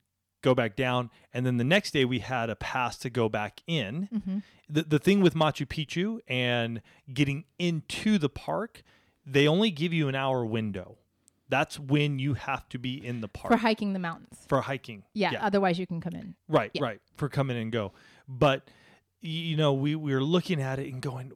go back down, and then the next day we had a pass to go back in. Mm-hmm. The, the thing with Machu Picchu and getting into the park, they only give you an hour window that's when you have to be in the park for hiking the mountains, for hiking, yeah, yeah. otherwise you can come in, right? Yeah. Right, for coming and go. But you know, we, we were looking at it and going,